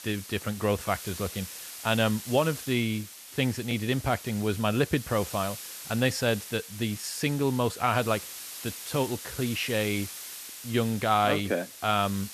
the different growth factors looking? And um, one of the things that needed impacting was my lipid profile. And they said that the single most I had like the total cliche young guy okay. um,